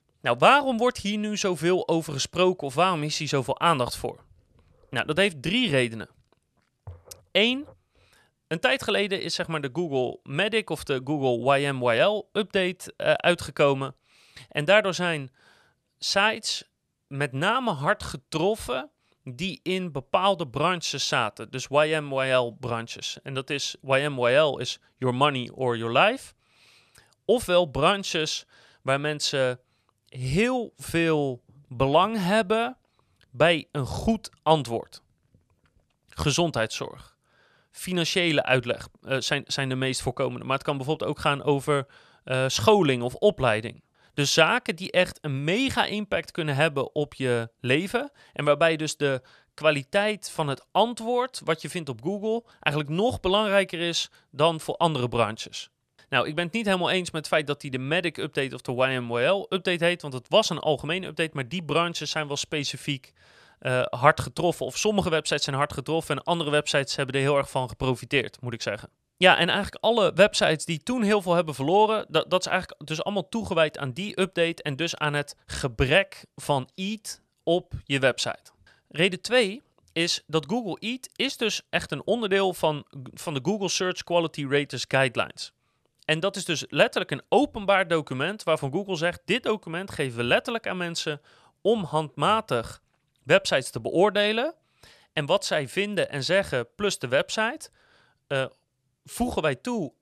Nou, waarom wordt hier nu zoveel over gesproken of waarom is hier zoveel aandacht voor? Nou, dat heeft drie redenen. Eén, een tijd geleden is zeg maar de Google Medic of de Google YMYL update uh, uitgekomen en daardoor zijn sites met name hard getroffen die in bepaalde branches zaten. Dus YMYL branches en dat is YMYL is your money or your life ofwel branches waar mensen heel veel belang hebben bij een goed antwoord, gezondheidszorg. Financiële uitleg uh, zijn, zijn de meest voorkomende, maar het kan bijvoorbeeld ook gaan over uh, scholing of opleiding. Dus zaken die echt een mega impact kunnen hebben op je leven en waarbij dus de kwaliteit van het antwoord wat je vindt op Google eigenlijk nog belangrijker is dan voor andere branches. Nou, ik ben het niet helemaal eens met het feit dat die de Medic Update of de YMYL Update heet, want het was een algemene update, maar die branches zijn wel specifiek. Uh, hard getroffen, of sommige websites zijn hard getroffen, en andere websites hebben er heel erg van geprofiteerd, moet ik zeggen. Ja, en eigenlijk alle websites die toen heel veel hebben verloren, da- dat is eigenlijk dus allemaal toegewijd aan die update en dus aan het gebrek van EAT op je website. Reden 2 is dat Google EAT is, dus echt een onderdeel van, van de Google Search Quality Raters Guidelines. En dat is dus letterlijk een openbaar document waarvan Google zegt: Dit document geven we letterlijk aan mensen om handmatig. Websites te beoordelen en wat zij vinden en zeggen, plus de website, uh, voegen wij toe